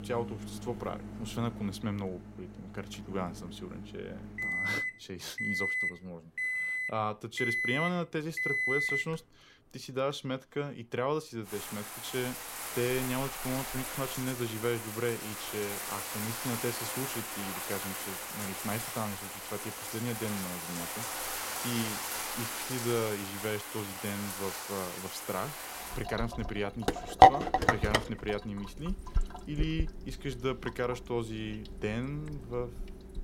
цялото общество прави. Освен ако не сме много упорити, макар че тогава не съм сигурен, че, а, че изобщо е изобщо възможно. А, тъд, чрез приемане на тези страхове, всъщност, ти си даваш метка и трябва да си дадеш метка, че те няма да ти помогнат по никакъв начин не да живееш добре и че ако наистина те се случат и да кажем, че нали, в най-фаталния случай това ти е последния ден на Земята, ти искаш ли да живееш този ден в, в страх, прекаран с неприятни чувства, прекаран с неприятни мисли или искаш да прекараш този ден в